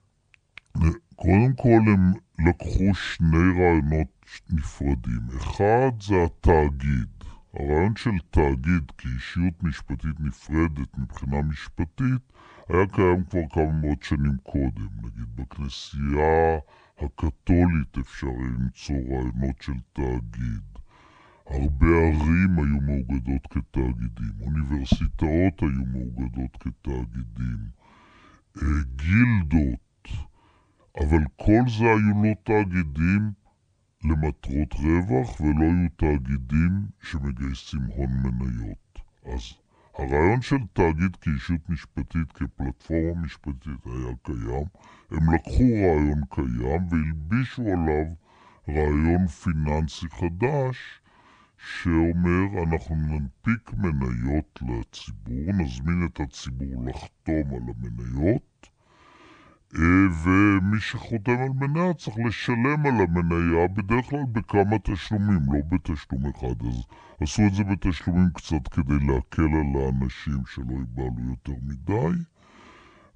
קודם כל, הם לקחו שני רעיונות נפרדים. אחד, זה התאגיד. הרעיון של תאגיד כאישיות משפטית נפרדת מבחינה משפטית, היה קיים כבר כמה מאות שנים קודם. נגיד, בכנסייה הקתולית אפשר למצוא רעיונות של תאגיד. הרבה ערים היו מאוגדות כתאגידים. אוניברסיטאות היו מאוגדות כתאגידים. גילדות. אבל כל זה היו לא תאגידים למטרות רווח, ולא היו תאגידים שמגייסים הון מניות. אז... הרעיון של תאגיד כישות משפטית, כפלטפורמה משפטית, היה קיים. הם לקחו רעיון קיים והלבישו עליו רעיון פיננסי חדש, שאומר, אנחנו ננפיק מניות לציבור, נזמין את הציבור לחתום על המניות, ומי שחותם על מניה צריך לשלם על המנייה בדרך כלל בכמה תשלומים, לא בתשלום אחד. אז עשו את זה בתשלומים קצת כדי להקל על האנשים שלא ייבהלו יותר מדי,